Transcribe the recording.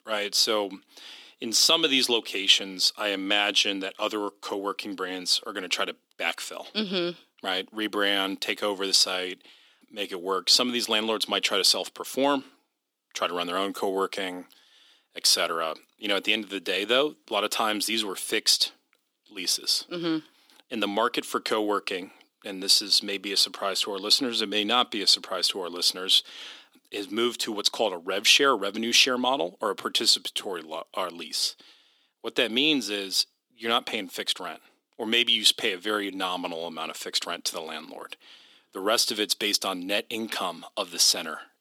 right so in some of these locations i imagine that other co-working brands are going to try to backfill mm-hmm. right rebrand take over the site make it work some of these landlords might try to self-perform try to run their own co-working et cetera. you know at the end of the day though a lot of times these were fixed leases mm-hmm. in the market for co-working and this is maybe a surprise to our listeners It may not be a surprise to our listeners is move to what's called a rev share a revenue share model or a participatory lo- or lease. What that means is you're not paying fixed rent or maybe you pay a very nominal amount of fixed rent to the landlord. The rest of it's based on net income of the center